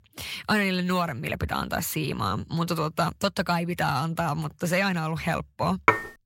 Aina niille nuoremmille pitää antaa siimaa. Mutta tota, totta kai pitää antaa, mutta se ei aina ollut helppoa.